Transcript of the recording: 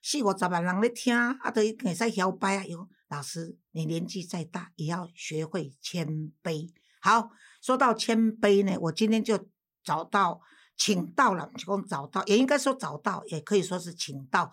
四五十万人在听啊，都会使晓拜啊。又老师，你年纪再大也要学会谦卑。好，说到谦卑呢，我今天就找到。请到了，不是讲找到，也应该说找到，也可以说是请到